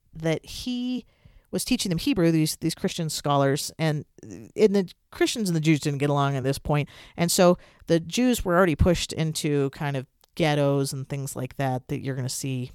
that he. Was teaching them Hebrew. These these Christian scholars, and in the Christians and the Jews didn't get along at this point, point. and so the Jews were already pushed into kind of ghettos and things like that that you're going to see